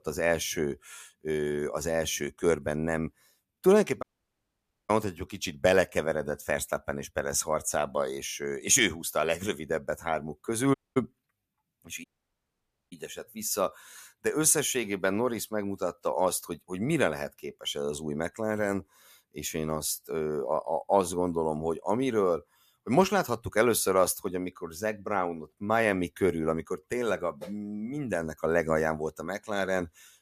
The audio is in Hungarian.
az első az első körben nem. Tulajdonképpen mondhatjuk, egy kicsit belekeveredett Ferstappen és Perez harcába, és, és, ő húzta a legrövidebbet hármuk közül, és így esett vissza. De összességében Norris megmutatta azt, hogy, hogy mire lehet képes ez az új McLaren, és én azt, a, a, azt gondolom, hogy amiről, hogy most láthattuk először azt, hogy amikor Zack Brown ott Miami körül, amikor tényleg a, mindennek a legalján volt a McLaren,